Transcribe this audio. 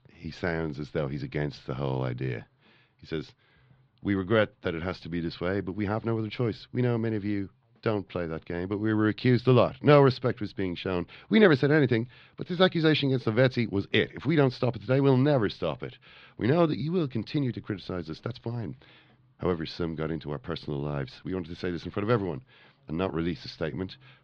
He sounds as though he's against the whole idea. He says, We regret that it has to be this way, but we have no other choice. We know many of you don't play that game, but we were accused a lot. No respect was being shown. We never said anything, but this accusation against the Vetsy was it. If we don't stop it today, we'll never stop it. We know that you will continue to criticize us. That's fine. However, some got into our personal lives. We wanted to say this in front of everyone and not release a statement.